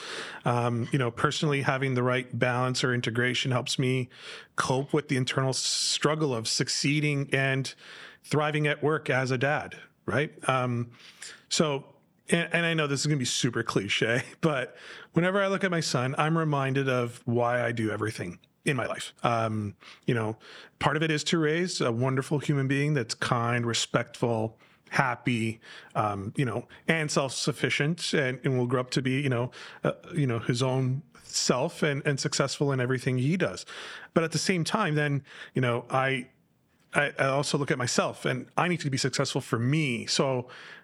um, you know personally having the right balance or integration helps me cope with the internal struggle of succeeding and thriving at work as a dad right um, so and I know this is going to be super cliche, but whenever I look at my son, I'm reminded of why I do everything in my life. Um, you know, part of it is to raise a wonderful human being that's kind, respectful, happy, um, you know, and self sufficient, and, and will grow up to be, you know, uh, you know, his own self and, and successful in everything he does. But at the same time, then, you know, I I also look at myself, and I need to be successful for me. So.